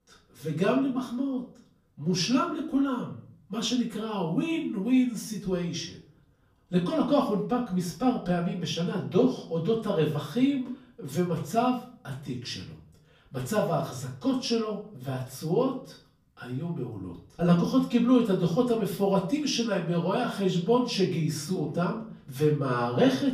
וגם למחמאות. מושלם לכולם, מה שנקרא win win situation. לכל לקוח הונפק מספר פעמים בשנה דוח אודות הרווחים ומצב התיק שלו. מצב ההחזקות שלו והתשואות היו מעולות. הלקוחות קיבלו את הדוחות המפורטים שלהם מרואי החשבון שגייסו אותם,